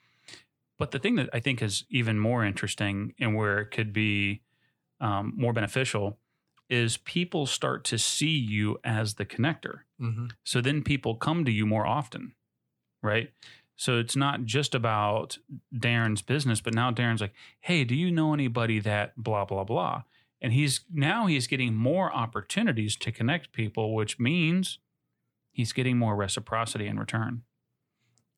But the thing that I think is even more interesting and where it could be um, more beneficial. Is people start to see you as the connector, mm-hmm. so then people come to you more often, right? So it's not just about Darren's business, but now Darren's like, "Hey, do you know anybody that blah blah blah?" And he's now he's getting more opportunities to connect people, which means he's getting more reciprocity in return.